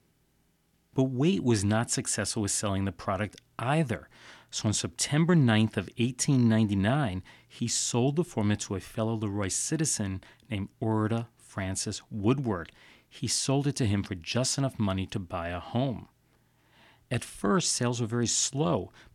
but Wait was not successful with selling the product either. So on September 9th of 1899, he sold the formula to a fellow Leroy citizen named Orta Francis Woodward. He sold it to him for just enough money to buy a home. At first, sales were very slow,